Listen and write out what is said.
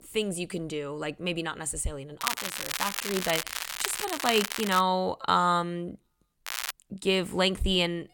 things you can do like maybe not necessarily in an office or a factory but just kind of like you know um, give lengthy and